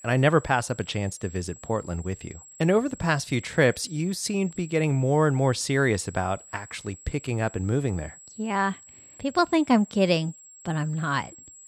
And I never pass up a chance to visit Portland with you. And over the past few trips, you seem to be getting more and more serious about actually picking up and moving there. Yeah, people think I'm kidding, but I'm not.